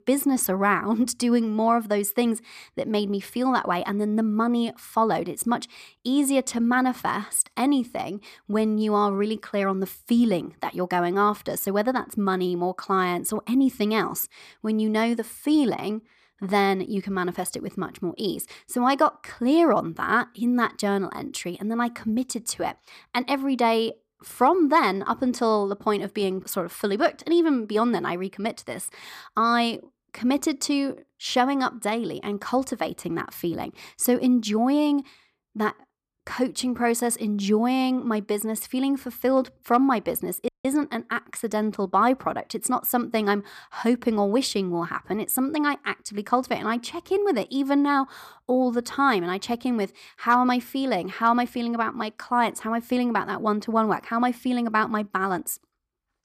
business around doing more of those things that made me feel that way. And then the money followed. It's much easier to manifest any. Anything when you are really clear on the feeling that you're going after. So, whether that's money, more clients, or anything else, when you know the feeling, then you can manifest it with much more ease. So, I got clear on that in that journal entry and then I committed to it. And every day from then up until the point of being sort of fully booked, and even beyond then, I recommit to this, I committed to showing up daily and cultivating that feeling. So, enjoying that. Coaching process, enjoying my business, feeling fulfilled from my business isn't an accidental byproduct. It's not something I'm hoping or wishing will happen. It's something I actively cultivate and I check in with it even now all the time. And I check in with how am I feeling? How am I feeling about my clients? How am I feeling about that one to one work? How am I feeling about my balance?